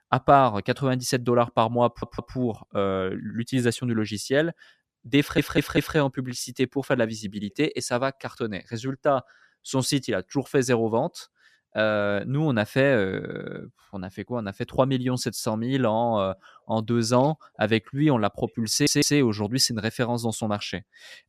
à part 97 dollars par mois pour euh, l'utilisation du logiciel des frais en publicité pour faire de la visibilité et ça va cartonner résultat son site il a toujours fait zéro vente euh, nous on a fait euh, on a fait quoi on a fait 3 700 000 en, euh, en deux ans avec lui on l'a propulsé aujourd'hui c'est une référence dans son marché